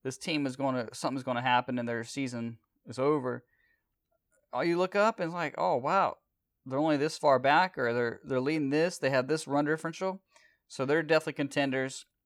This team is going to something's going to happen, and their season is over. All you look up and it's like, oh wow, they're only this far back, or they're they're leading this. They have this run differential, so they're definitely contenders.